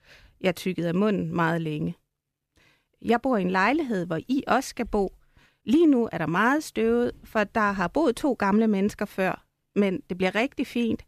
Jeg tykkede af munden meget længe. Jeg bor i en lejlighed, hvor I også skal bo. Lige nu er der meget støvet, for der har boet to gamle mennesker før, men det bliver rigtig fint,